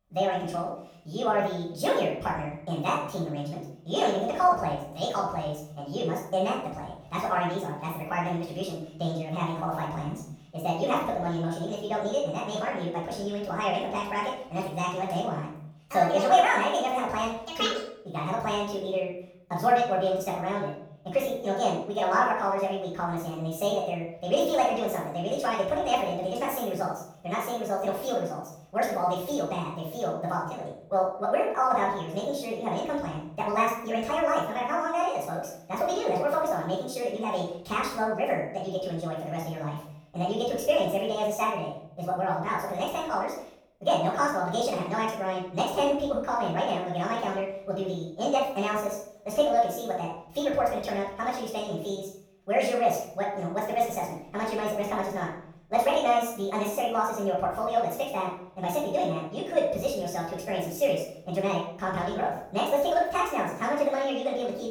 they are in control. You are the junior partner in that team arrangement you don't even get to call the plays they call the plays and you must enact the play that's what rmds are that's the required minimum distribution danger of having qualified plans is that you have to put the money in motion even if you don't need it and that may harm you by pushing you into a higher income tax bracket and that's exactly what they want oh, so there's like, a way around that again you have to have a plan they're crafty to, you got to have a plan to either absorb it or be able to step around it and Chrissy, you know, again, we get a lot of our callers every week calling us in and they say that they're they really feel like they're doing something. They really try they're putting the effort in, but they're just not seeing the results. They're not seeing the results. They don't feel the results. Worst of all, they feel bad. They feel the volatility. Well, what we're all about here is making sure that you have an income plan that will last your entire life, no matter how long that is, folks that's what we do that's what we're focused on making sure that you have a cash flow river that you get to enjoy for the rest of your life and that you get to experience every day as a saturday is what we're all about so for the next 10 callers again no cost no obligation i have no axe to grind next 10 who, people who call in right now they'll get on my calendar we'll do the in-depth analysis let's take a look and see what that fee report's going to turn up how much are you spending in fees where is your risk? What you know? What's the risk assessment? How much of your money's at risk? How much is not? Let's recognize the unnecessary losses in your portfolio. Let's fix that. And by simply doing that, you could position yourself to experience some serious and dramatic compounding growth. Next, let's take a look at the tax analysis. How much of the money are you going to be able to keep,